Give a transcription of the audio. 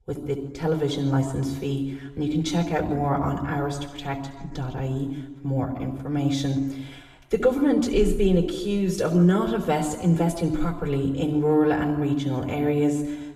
with the television licence fee. and you can check out more on hours to protect.ie for more information. The government is being accused of not invest- investing properly in rural and regional areas.